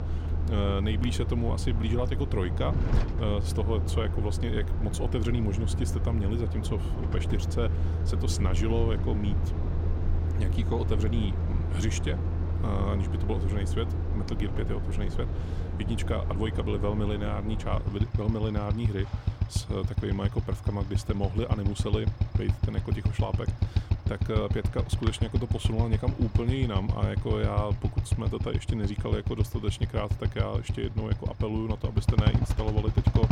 Nejblíže tomu asi blížila jako trojka, z toho, co jako vlastně, jak moc otevřené možnosti jste tam měli, zatímco ve 4 se to snažilo jako mít nějaký jako otevřený hřiště aniž by to byl otevřený svět. Metal Gear 5 je otevřený svět. Jednička a dvojka byly velmi lineární, čá, velmi lineární hry s takovými jako prvkama, kdy jste mohli a nemuseli být ten jako těch šlápek, tak pětka skutečně jako to posunula někam úplně jinam a jako já, pokud jsme to tady ještě neříkali jako dostatečně krát, tak já ještě jednou jako apeluju na to, abyste neinstalovali teďko